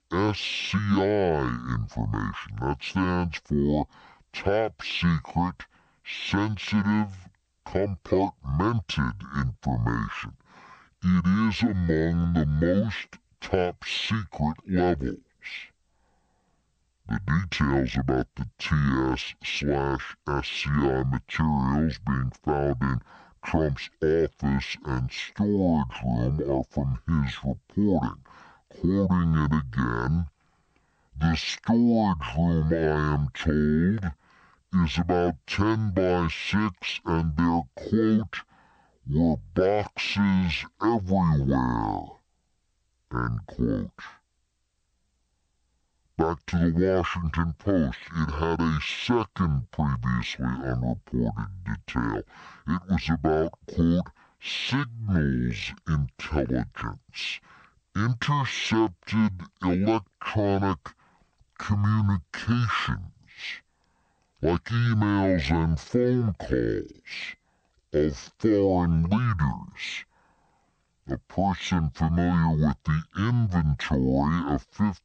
information that stands for Top Secret Sensitive Compartmented Information. It is among the most top secret levels. The details about the TS/SCI materials being found in Trump's office and storage room are from his reporting. Quoting it again, the storage room I am told is about 10 by 6, and they're quote were boxes everywhere." End quote. Back to the Washington Post, it had a second previously unreported detail. It was about, quote, signals intelligence, intercepted electronic communications, like emails and phone calls of foreign leaders. A person familiar with the inventory of